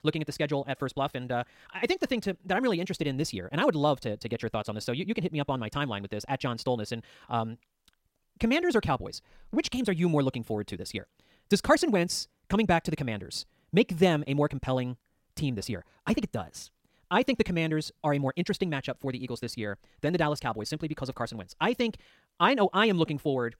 looking at the schedule at first bluff and uh, i think the thing to that i'm really interested in this year and i would love to, to get your thoughts on this so you, you can hit me up on my timeline with this at john stolness and um, commanders or cowboys which games are you more looking forward to this year does carson wentz coming back to the commanders make them a more compelling team this year I think it does. I think the Commanders are a more interesting matchup for the Eagles this year than the Dallas Cowboys simply because of Carson Wentz. I think I know I am looking forward